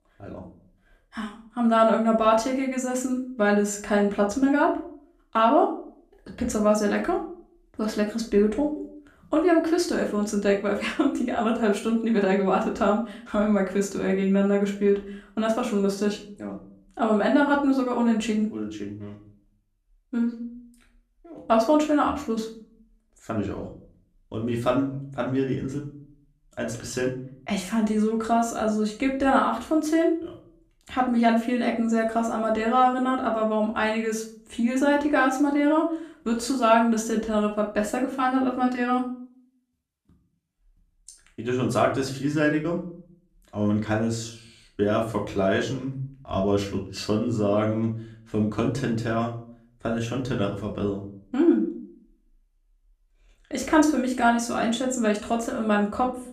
Alter. Ja, haben da in irgendeiner Bartheke gesessen, weil es keinen Platz mehr gab. Aber die Pizza war sehr lecker. Du hast leckeres Bier getrunken. Und wir haben Quizduell für uns entdeckt, weil wir haben die anderthalb Stunden, die wir da gewartet haben, haben wir mal Quiz-Duell gegeneinander gespielt. Und das war schon lustig. Ja. Aber am Ende hatten wir sogar unentschieden. Unentschieden, ja. Hm. ja. Aber es war ein schöner Abschluss. Fand ich auch. Und wie fanden, fanden wir die Insel? Eins bis zehn? Ich fand die so krass. Also, ich gebe der eine acht von zehn. Ja. Hat mich an vielen Ecken sehr krass an Madeira erinnert. Aber warum einiges vielseitiger als Madeira? Würdest du sagen, dass der Tarifer besser gefallen hat als Madeira? Wie du schon sagtest, vielseitiger. Aber man kann es schwer vergleichen. Aber ich würde schon sagen, vom Content her fand ich schon Teneriffa besser. Hm. Ich kann es für mich gar nicht so einschätzen, weil ich trotzdem in meinem Kopf